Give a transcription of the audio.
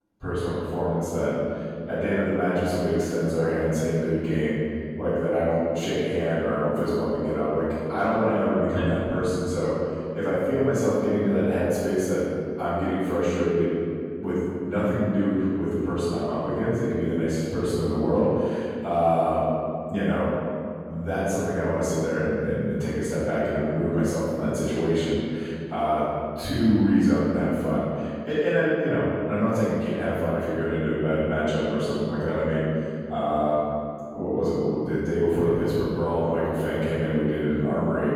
personal performance that at the end of the match if somebody extends their hand saying good game like that I don't shake a hand or I don't fist bump and get up like I don't want to ever become yep. that person. So if I feel myself getting to that headspace that I'm getting frustrated. With nothing to do with the person I'm up against. They could be the nicest person in the world. Uh, you know, that's something I want to sit there and, and, and take a step back and, and remove myself from that situation uh, to rezone and have fun. And, and uh, you know, I'm not saying you can't have fun if you're going into a bad matchup or something like that. I mean, uh, what was it? Well, the day before the Pittsburgh Brawl, Michael Fang came in, we did it in Armory